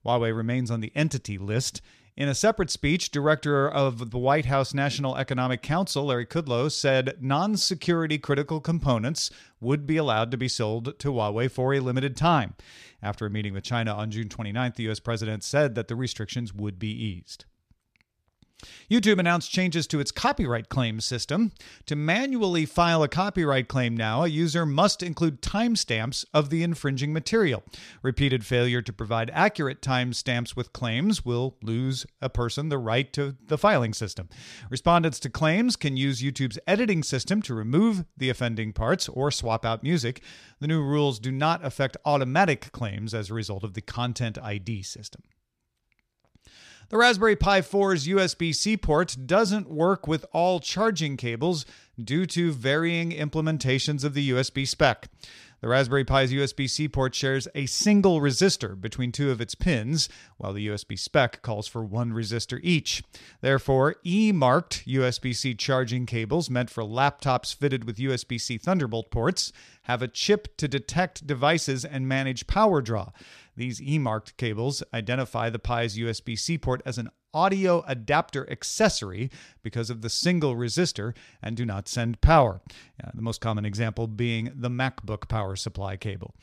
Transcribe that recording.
Huawei remains on the entity list, in a separate speech, director of the White House National Economic Council, Larry Kudlow, said non security critical components would be allowed to be sold to Huawei for a limited time. After a meeting with China on June 29th, the U.S. president said that the restrictions would be eased youtube announced changes to its copyright claim system to manually file a copyright claim now a user must include timestamps of the infringing material repeated failure to provide accurate timestamps with claims will lose a person the right to the filing system respondents to claims can use youtube's editing system to remove the offending parts or swap out music the new rules do not affect automatic claims as a result of the content id system the Raspberry Pi 4's USB C port doesn't work with all charging cables due to varying implementations of the USB spec. The Raspberry Pi's USB C port shares a single resistor between two of its pins, while the USB spec calls for one resistor each. Therefore, E marked USB C charging cables meant for laptops fitted with USB C Thunderbolt ports. Have a chip to detect devices and manage power draw. These e marked cables identify the Pi's USB C port as an audio adapter accessory because of the single resistor and do not send power. The most common example being the MacBook power supply cable.